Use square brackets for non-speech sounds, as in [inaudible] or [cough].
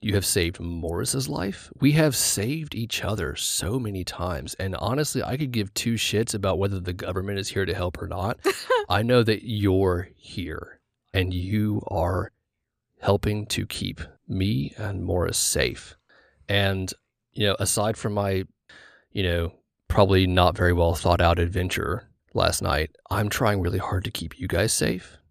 You have saved Morris's life. We have saved each other so many times and honestly, I could give two shits about whether the government is here to help or not. [laughs] I know that you're here and you are helping to keep me and Morris safe. And, you know, aside from my, you know, probably not very well thought out adventure, Last night, I'm trying really hard to keep you guys safe.